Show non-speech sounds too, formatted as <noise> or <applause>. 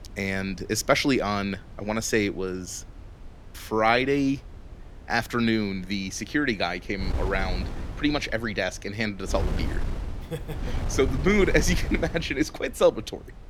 And especially on, I want to say it was Friday afternoon the security guy came around pretty much every desk and handed us all a beer <laughs> so the mood as you can imagine is quite celebratory